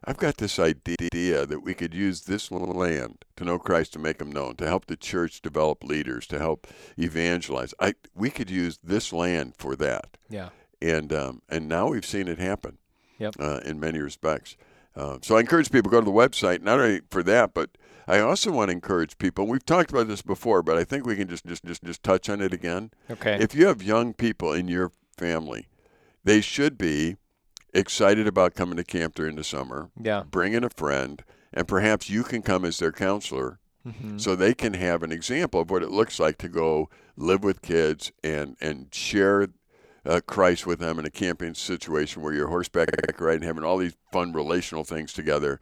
I've got this idea that we could use this land to know Christ to make him known, to help the church develop leaders, to help evangelize. I, we could use this land for that yeah and um, and now we've seen it happen yep. uh, in many respects. Uh, so I encourage people to go to the website, not only for that, but I also want to encourage people. We've talked about this before, but I think we can just touch on it again. okay If you have young people in your family, they should be excited about coming to camp during the summer yeah. bring in a friend and perhaps you can come as their counselor mm-hmm. so they can have an example of what it looks like to go live with kids and, and share uh, christ with them in a camping situation where you're horseback riding having all these fun relational things together